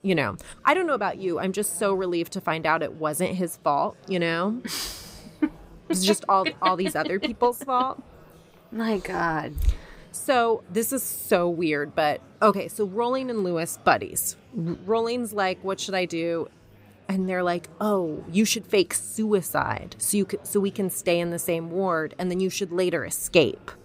you know, I don't know about you. I'm just so relieved to find out it wasn't his fault, you know? It's just all all these other people's fault. My god. So, this is so weird, but okay, so Rowling and Lewis buddies. R- Rowling's like, what should I do? And they're like, "Oh, you should fake suicide so you c- so we can stay in the same ward and then you should later escape."